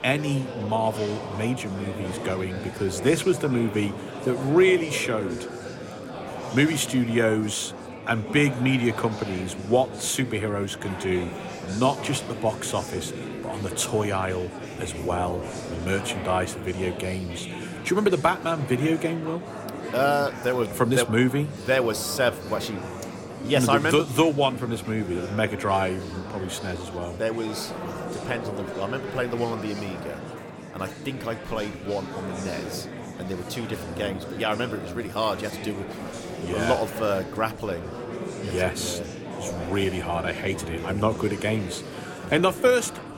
any Marvel major movies going because this was the movie that really showed movie studios and big media companies what superheroes can do, not just at the box office, but on the toy aisle mm-hmm. as well, the merchandise, the video games. Do you remember the Batman video game, Will? Uh there was from this there, movie? There were several well, she- Yes, you know, the, I remember. The, the one from this movie that was Mega Drive and probably SNES as well. There was, well, it depends on the. I remember playing the one on the Amiga, and I think I played one on the NES, and there were two different mm-hmm. games. But yeah, I remember it was really hard. You had to do a, yeah. a lot of uh, grappling. Yes, to, uh, it was really hard. I hated really it. I'm not hard. good at games. Okay. And the first